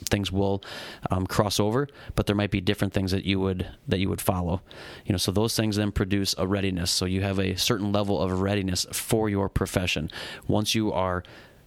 things will um, cross over. But there might be different things that you would that you would follow. You know, so those things then produce a readiness. So you have a certain level of readiness for your profession. Once you are